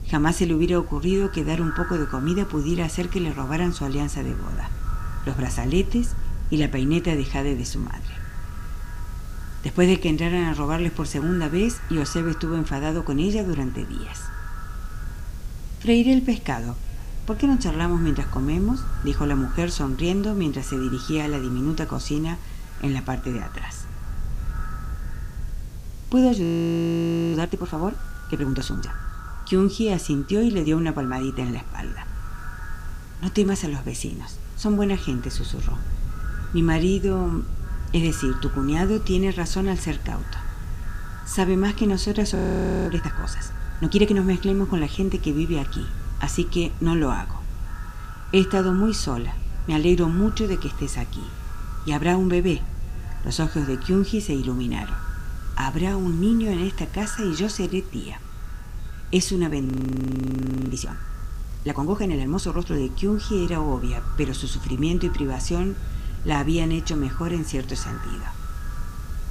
Jamás se le hubiera ocurrido que dar un poco de comida pudiera hacer que le robaran su alianza de boda, los brazaletes y la peineta de jade de su madre. Después de que entraran a robarles por segunda vez, Josebe estuvo enfadado con ella durante días. -Freiré el pescado. ¿Por qué no charlamos mientras comemos? Dijo la mujer sonriendo mientras se dirigía a la diminuta cocina en la parte de atrás. ¿Puedo ayudarte, por favor? Le preguntó Sunja. Kyunji asintió y le dio una palmadita en la espalda. No temas a los vecinos. Son buena gente, susurró. Mi marido, es decir, tu cuñado, tiene razón al ser cauto. Sabe más que nosotras sobre estas cosas. No quiere que nos mezclemos con la gente que vive aquí así que no lo hago he estado muy sola me alegro mucho de que estés aquí y habrá un bebé los ojos de kyunji se iluminaron habrá un niño en esta casa y yo seré tía es una bendición la congoja en el hermoso rostro de kyunji era obvia pero su sufrimiento y privación la habían hecho mejor en cierto sentido